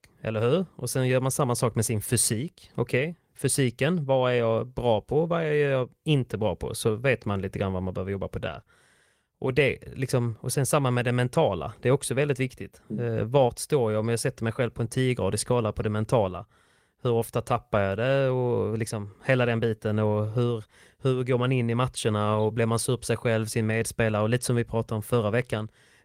Eller hur? Och sen gör man samma sak med sin fysik. Okej, okay. fysiken, vad är jag bra på? Vad är jag inte bra på? Så vet man lite grann vad man behöver jobba på där. Och det liksom, och sen samma med det mentala, det är också väldigt viktigt. Mm. Vart står jag om jag sätter mig själv på en 10-gradig skala på det mentala? Hur ofta tappar jag det och liksom hela den biten och hur, hur går man in i matcherna och blir man sur på sig själv, sin medspelare och lite som vi pratade om förra veckan.